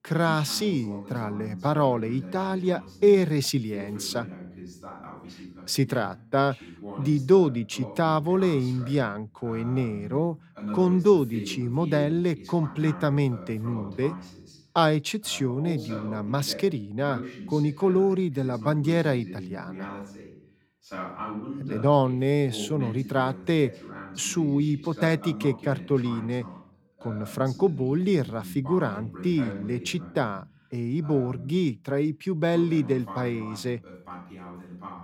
crasi tra le parole Italia e Resilienza. Si tratta di 12 tavole in bianco e nero con 12 modelle completamente nude a eccezione di una mascherina con i colori della bandiera italiana. Le donne sono ritratte su ipotetiche cartoline, con francobolli raffiguranti le città e i borghi tra i più belli del paese.